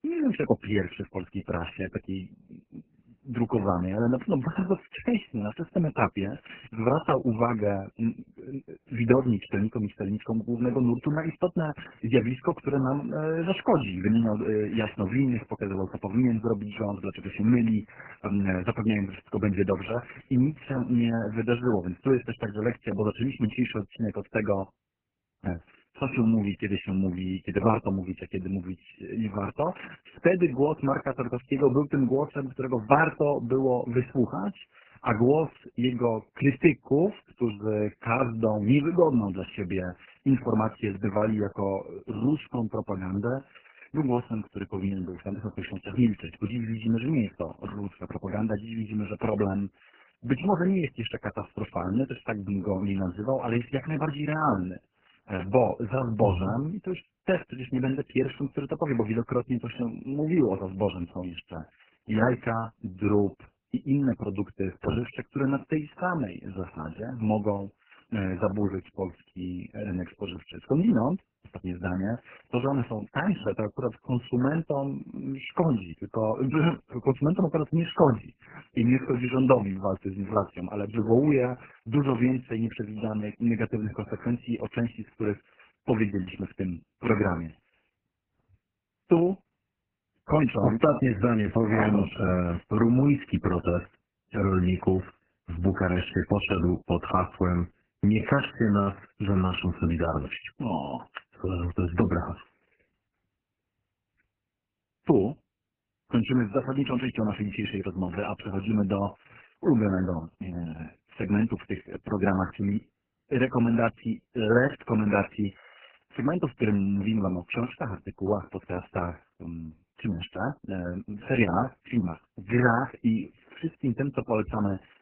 nie wiem, czy jako pierwszy w polskiej prasie, Takiej drukowanej, ale na pewno bardzo wcześnie, na wczesnym etapie, zwracał uwagę widowni, czytelnikom i czytelniczkom głównego nurtu na istotne zjawisko, które nam zaszkodzi. Wymieniał jasno winnych, pokazywał, co powinien zrobić rząd, dlaczego się myli, zapewniając, że wszystko będzie dobrze i nic się nie wydarzyło. Więc tu jest też także lekcja, bo zaczęliśmy dzisiejszy odcinek od tego. Co się mówi, kiedy się mówi, kiedy warto mówić, a kiedy mówić nie warto, wtedy głos Marka Czarkowskiego był tym głosem, którego warto było wysłuchać, a głos jego krytyków, którzy każdą niewygodną dla siebie informację zbywali jako ruską propagandę, był głosem, który powinien był w tamtych okolicznościach milczeć. Bo dziś widzimy, że nie jest to ruska propaganda, dziś widzimy, że problem być może nie jest jeszcze katastrofalny, też tak bym go nie nazywał, ale jest jak najbardziej realny. Bo za zbożem, i to już też przecież nie będę pierwszym, który to powie, bo wielokrotnie to się mówiło, za zbożem są jeszcze jajka, drób inne produkty spożywcze, tak. które na tej samej zasadzie mogą zaburzyć polski rynek spożywczy. Skądinąd, ostatnie zdanie, to, że one są tańsze, to akurat konsumentom szkodzi, tylko proszę, konsumentom akurat nie szkodzi i nie szkodzi rządowi w walce z inflacją, ale wywołuje dużo więcej nieprzewidzianych i negatywnych konsekwencji o części, z których powiedzieliśmy w tym programie. Tu Kończąc. Ostatnie zdanie powiem. A, Rumuński protest rolników w Bukareszcie poszedł pod hasłem nie każcie nas, że naszą solidarność. Słucham, że to jest dobre hasło. Tu kończymy z zasadniczą częścią naszej dzisiejszej rozmowy, a przechodzimy do ulubionego segmentu w tych programach, czyli rekomendacji left, komendacji segmentów, w którym mówimy wam o książkach, artykułach, podcastach. Czym jeszcze? Serialach, filmach, grach i wszystkim tym, co polecamy